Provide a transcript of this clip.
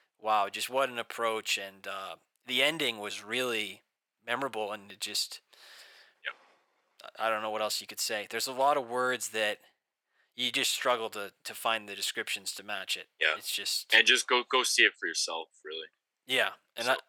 wow, just what an approach and uh the ending was really memorable, and it just yep. I don't know what else you could say there's a lot of words that you just struggle to to find the descriptions to match it yeah, it's just and just go go see it for yourself, really, yeah, and so.